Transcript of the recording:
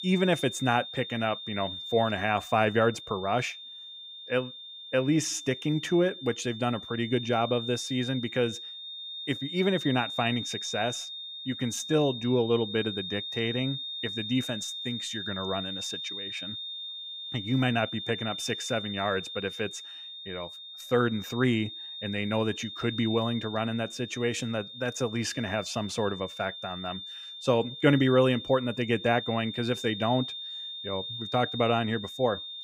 even if it's not picking up you know four and a half five yards per rush at, at least sticking to it which they've done a pretty good job of this season because if, even if you're not finding success you can still do a little bit of the dictating if the defense thinks you're going to run in a situation you might not be picking up six seven yards but if it's you know third and three and they know that you could be willing to run in that situation that that's at least going to have some sort of effect on them so going to be really important that they get that going because if they don't you know we've talked about it on here before